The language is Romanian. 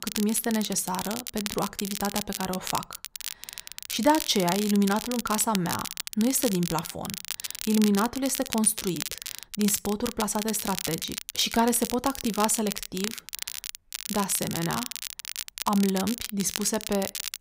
cât îmi este necesară pentru activitatea pe care o fac. Și de aceea, iluminatul în casa mea nu este din plafon. Iluminatul este construit din spoturi plasate strategic și care se pot activa selectiv. De asemenea, am lămpi dispuse pe